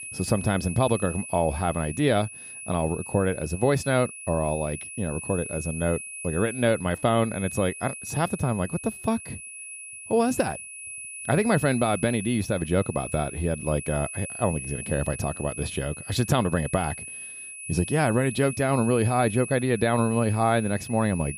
So sometimes in public, I'll have an idea and I'll record it as a voice note or I'll like, you know, record it as a note, like a written note in my phone. And it's like, I don't, it's half the time, I'm like, what the fuck? What was that? I think my friend uh, Benny D used to have a joke about that. He had like, uh, I don't think he's going to care if I talk about this joke. I should tell him to bring it back. He's like, yeah. I write a joke down a really high joke idea down really high. And the next morning, I'm